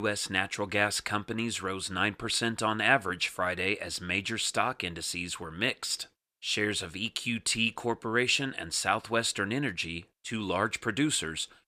natural gas companies rose 9% on average Friday as major stock indices were mixed. Shares of EQT Corporation and Southwestern Energy, two large producers,